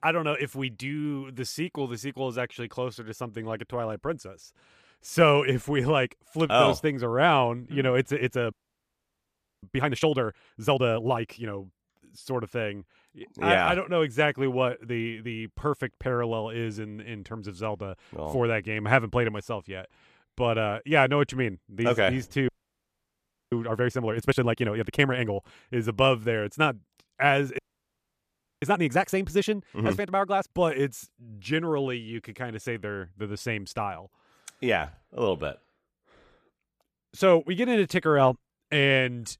I don't know if we do the sequel. The sequel is actually closer to something like a Twilight Princess. So if we like flip oh. those things around, you know, it's a, it's a behind the shoulder Zelda like you know sort of thing. Yeah, I, I don't know exactly what the the perfect parallel is in in terms of Zelda well. for that game. I haven't played it myself yet. But uh, yeah, I know what you mean. These okay. these two are very similar, especially like you know, you have the camera angle is above there. It's not as it's not in the exact same position mm-hmm. as Phantom Hourglass, but it's generally you could kind of say they're they're the same style. Yeah, a little bit. So we get into Tickerel, and uh,